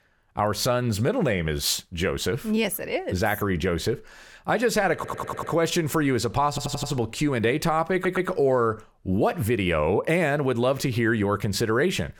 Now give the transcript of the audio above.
Our son's middle name is Joseph, yes, it is Zachary Joseph. I just had a question for you as a possible Q and A topic or what video, and would love to hear your consideration.